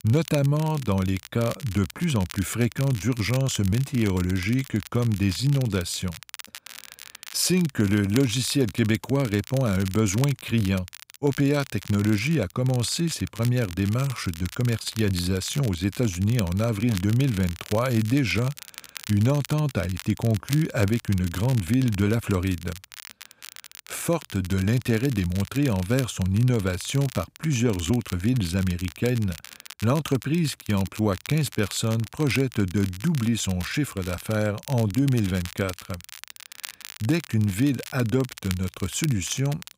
Notamment dans les cas de plus en plus fréquents d'urgences météorologiques comme des inondations. Signe que le logiciel québécois répond à un besoin criant, OPA Technologies a commencé ses premières démarches de commercialisation aux États-Unis en avril 2023 et déjà une entente a été conclue avec une grande ville de la Floride. Forte de l'intérêt démontré envers son innovation par plusieurs autres villes américaines, L'entreprise qui emploie 15 personnes projette de doubler son chiffre d'affaires en 2024. Dès qu'une ville adopte notre solution,